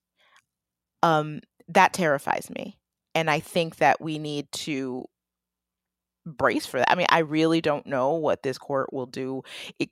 um, that terrifies me and i think that we need to brace for that i mean i really don't know what this court will do it